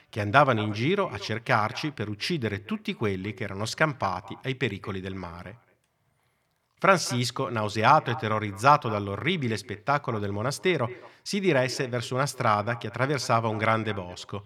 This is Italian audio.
che andavano in giro a cercarci per uccidere tutti quelli che erano scampati ai pericoli del mare. Francisco, nauseato e terrorizzato dall'orribile spettacolo del monastero, si diresse verso una strada che attraversava un grande bosco